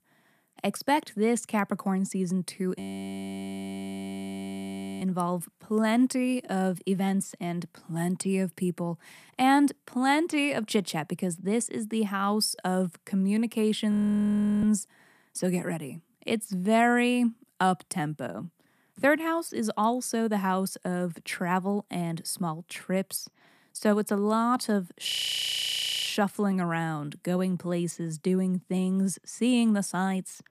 Expect this Capricorn season to involve plenty of events and plenty of people and plenty of chit chat because this is the house of communications. So get ready. It's very up tempo. Third house is also the house of travel and small trips. So it's a lot of shuffling around, going places, doing things, seeing the sights,